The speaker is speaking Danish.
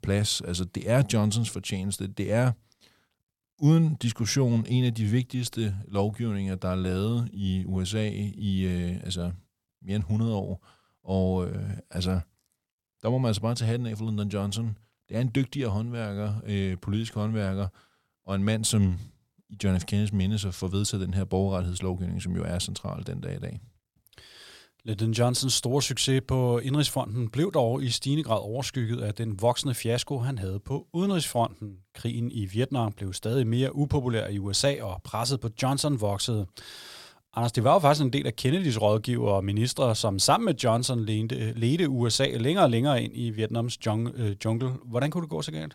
plads, altså det er Johnsons fortjeneste, det er... Uden diskussion, en af de vigtigste lovgivninger, der er lavet i USA i øh, altså mere end 100 år. Og øh, altså der må man altså bare tage hatten af for Lyndon Johnson. Det er en dygtigere håndværker, øh, politisk håndværker, og en mand, som i John F. Kennedy's minde så får vedtaget den her borgerrettighedslovgivning, som jo er central den dag i dag. Lyndon Johnsons store succes på indrigsfronten blev dog i stigende grad overskygget af den voksende fiasko, han havde på udenrigsfronten. Krigen i Vietnam blev stadig mere upopulær i USA, og presset på Johnson voksede. Anders, det var jo faktisk en del af Kennedys rådgiver og ministre, som sammen med Johnson ledte USA længere og længere ind i Vietnams jungle. Hvordan kunne det gå så galt?